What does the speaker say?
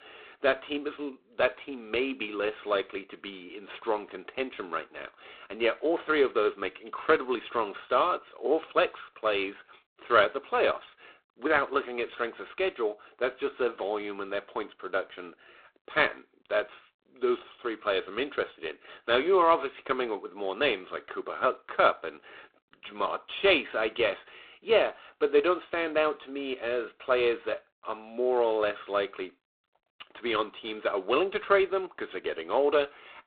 That team is that team may be less likely to be in strong contention right now, and yet all three of those make incredibly strong starts or flex plays throughout the playoffs. Without looking at strengths of schedule, that's just their volume and their points production pattern. That's those three players I'm interested in. Now you are obviously coming up with more names like Cooper Huck Cup and Jamar Chase, I guess. Yeah, but they don't stand out to me as players that are more or less likely. To be on teams that are willing to trade them because they're getting older